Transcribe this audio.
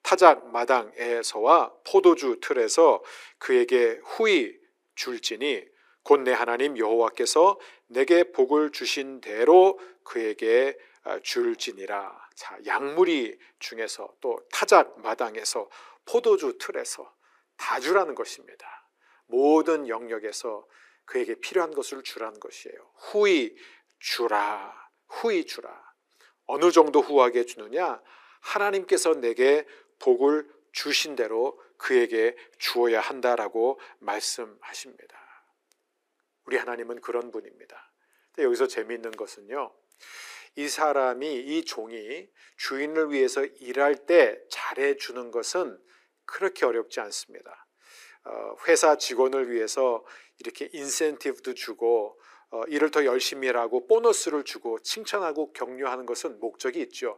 타작 마당에서와 포도주 틀에서 그에게 후이 줄지니 곧내 하나님 여호와께서 내게 복을 주신 대로 그에게 줄지니라 자, 양 무리 중에서 또 타작 마당에서 포도주 틀에서 다 주라는 것입니다 모든 영역에서 그에게 필요한 것을 주라는 것이에요. 후이 주라, 후이 주라. 어느 정도 후하게 주느냐? 하나님께서 내게 복을 주신 대로 그에게 주어야 한다라고 말씀하십니다. 우리 하나님은 그런 분입니다. 근데 여기서 재미있는 것은요. 이 사람이, 이 종이 주인을 위해서 일할 때 잘해주는 것은 그렇게 어렵지 않습니다. 어, 회사 직원을 위해서 이렇게 인센티브도 주고 어, 일을 더 열심히 일 하고 보너스를 주고 칭찬하고 격려하는 것은 목적이 있죠.